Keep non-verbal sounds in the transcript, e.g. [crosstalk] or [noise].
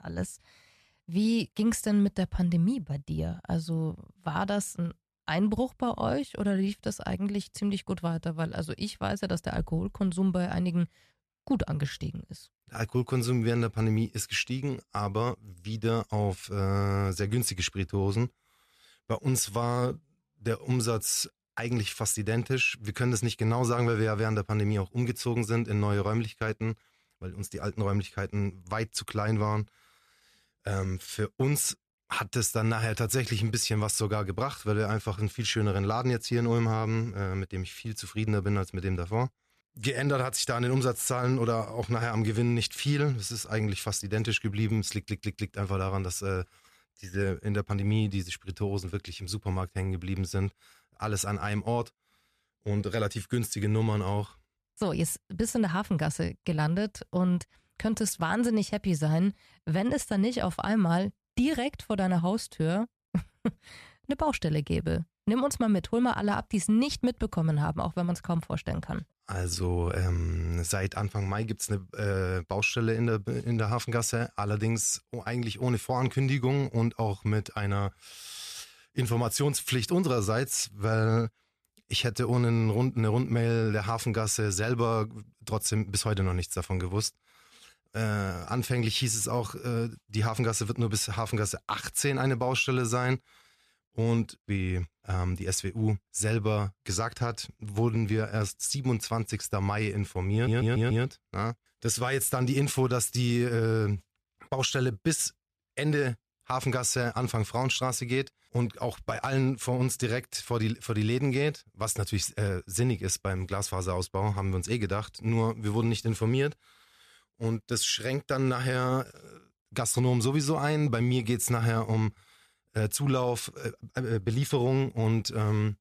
alles. Wie ging es denn mit der Pandemie bei dir? Also war das ein Einbruch bei euch oder lief das eigentlich ziemlich gut weiter? Weil also ich weiß ja, dass der Alkoholkonsum bei einigen gut angestiegen ist. Der Alkoholkonsum während der Pandemie ist gestiegen, aber wieder auf äh, sehr günstige Spirituosen. Bei uns war der Umsatz eigentlich fast identisch. Wir können das nicht genau sagen, weil wir ja während der Pandemie auch umgezogen sind in neue Räumlichkeiten, weil uns die alten Räumlichkeiten weit zu klein waren. Ähm, für uns hat es dann nachher tatsächlich ein bisschen was sogar gebracht, weil wir einfach einen viel schöneren Laden jetzt hier in Ulm haben, äh, mit dem ich viel zufriedener bin als mit dem davor. Geändert hat sich da an den Umsatzzahlen oder auch nachher am Gewinn nicht viel. Es ist eigentlich fast identisch geblieben. Es liegt einfach daran, dass, äh, diese, in der Pandemie, diese Spiritosen wirklich im Supermarkt hängen geblieben sind. Alles an einem Ort und relativ günstige Nummern auch. So, ihr bist du in der Hafengasse gelandet und könntest wahnsinnig happy sein, wenn es dann nicht auf einmal direkt vor deiner Haustür [laughs] eine Baustelle gäbe. Nimm uns mal mit, hol mal alle ab, die es nicht mitbekommen haben, auch wenn man es kaum vorstellen kann. Also ähm, seit Anfang Mai gibt es eine äh, Baustelle in der, in der Hafengasse, allerdings oh, eigentlich ohne Vorankündigung und auch mit einer Informationspflicht unsererseits, weil ich hätte ohne ein Rund, eine Rundmail der Hafengasse selber trotzdem bis heute noch nichts davon gewusst. Äh, anfänglich hieß es auch, äh, die Hafengasse wird nur bis Hafengasse 18 eine Baustelle sein. Und wie ähm, die SWU selber gesagt hat, wurden wir erst 27. Mai informiert. Na? Das war jetzt dann die Info, dass die äh, Baustelle bis Ende Hafengasse, Anfang Frauenstraße geht und auch bei allen vor uns direkt vor die, vor die Läden geht, was natürlich äh, sinnig ist beim Glasfaserausbau, haben wir uns eh gedacht. Nur wir wurden nicht informiert. Und das schränkt dann nachher Gastronomen sowieso ein. Bei mir geht es nachher um... Zulauf, äh, äh, Belieferung und ähm,